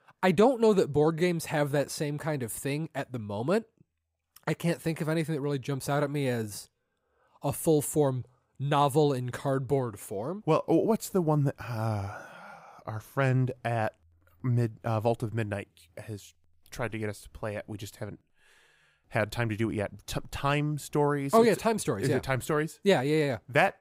I don't know that board games have that same kind of thing at the moment. I can't think of anything that really jumps out at me as a full form novel in cardboard form. Well, what's the one that uh, our friend at mid, uh, Vault of Midnight has tried to get us to play at? We just haven't had time to do it yet T- time stories oh yeah time stories yeah. time stories yeah, yeah yeah that